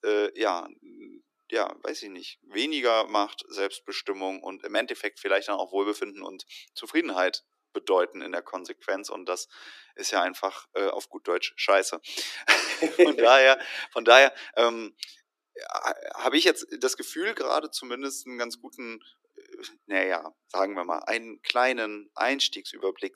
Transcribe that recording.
äh, ja, ja, weiß ich nicht. Weniger Macht, Selbstbestimmung und im Endeffekt vielleicht dann auch Wohlbefinden und Zufriedenheit bedeuten in der Konsequenz. Und das ist ja einfach äh, auf gut Deutsch scheiße. von daher, von daher ähm, äh, habe ich jetzt das Gefühl, gerade zumindest einen ganz guten, äh, naja, sagen wir mal, einen kleinen Einstiegsüberblick